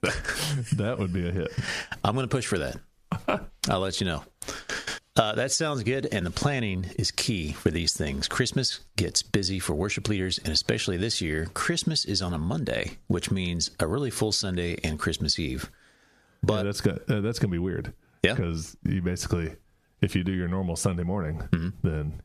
that would be a hit. I'm going to push for that. I'll let you know. Uh, that sounds good. And the planning is key for these things. Christmas gets busy for worship leaders. And especially this year, Christmas is on a Monday, which means a really full Sunday and Christmas Eve. But yeah, that's going uh, to be weird. Yeah. Because you basically, if you do your normal Sunday morning, mm-hmm. then